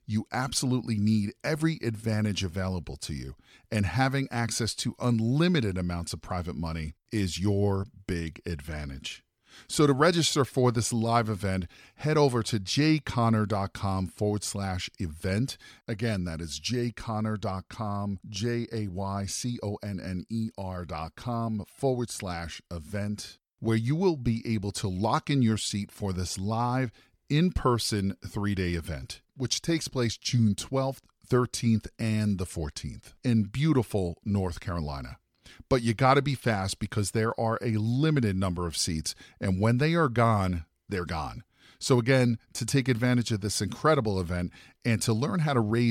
you absolutely need every advantage available to you. And having access to unlimited amounts of private money is your big advantage. So, to register for this live event, head over to jconner.com forward slash event. Again, that is jconner.com, j-a-y-c-o-n-n-e-r.com forward slash event, where you will be able to lock in your seat for this live event. In person three day event, which takes place June 12th, 13th, and the 14th in beautiful North Carolina. But you got to be fast because there are a limited number of seats, and when they are gone, they're gone so again to take advantage of this incredible event and to learn how to